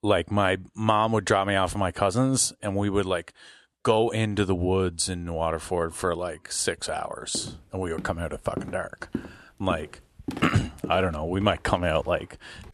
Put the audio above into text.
like, my mom would drop me off at my cousin's, and we would like go into the woods in Waterford for like six hours, and we would come out of fucking dark, I'm, like. I don't know. We might come out like